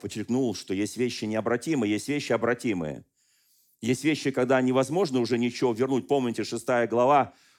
что есть вещи необратимые, есть вещи обратимые. Есть вещи, когда невозможно уже ничего вернуть. Помните, 6 глава